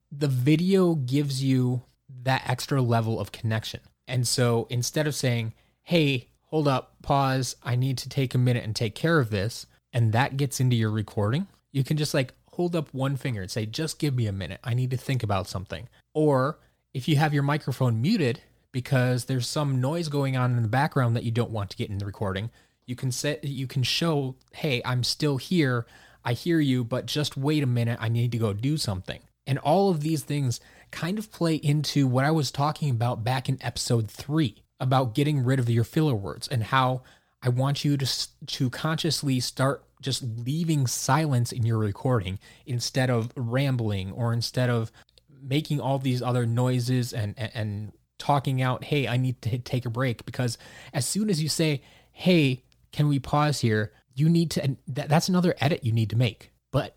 the video gives you that extra level of connection. And so instead of saying, hey, hold up, pause, I need to take a minute and take care of this, and that gets into your recording, you can just like, hold up one finger and say just give me a minute i need to think about something or if you have your microphone muted because there's some noise going on in the background that you don't want to get in the recording you can set you can show hey i'm still here i hear you but just wait a minute i need to go do something and all of these things kind of play into what i was talking about back in episode 3 about getting rid of your filler words and how i want you to to consciously start just leaving silence in your recording instead of rambling or instead of making all these other noises and, and, and talking out, hey, I need to take a break. Because as soon as you say, hey, can we pause here, you need to, and th- that's another edit you need to make. But